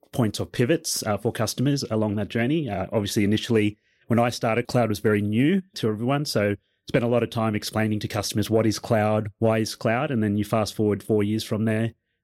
points of pivots uh, for customers along that journey. Uh, obviously, initially when I started cloud was very new to everyone. So spent a lot of time explaining to customers, what is cloud? Why is cloud? And then you fast forward four years from there,